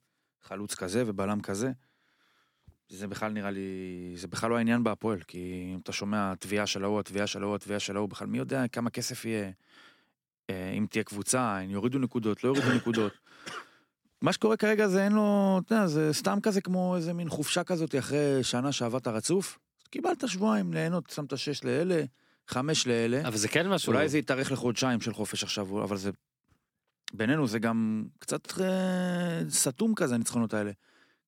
כזה ובלם כזה. זה בכלל נראה לי זה בכלל לא העניין בהפועל כי אם אתה שומע תביעה של ההוא התביעה של ההוא התביעה של ההוא בכלל מי יודע כמה כסף יהיה אם תהיה קבוצה הם יורידו נקודות לא יורידו נקודות. מה שקורה כרגע זה אין לו אתה יודע, זה סתם כזה כמו איזה מין חופשה כזאת אחרי שנה שעברת רצוף. קיבלת שבועיים ליהנות, שמת שש לאלה, חמש לאלה. אבל זה כן משהו? אולי זה יתארך לחודשיים של חופש עכשיו, אבל זה... בינינו זה גם קצת סתום כזה הניצחונות האלה.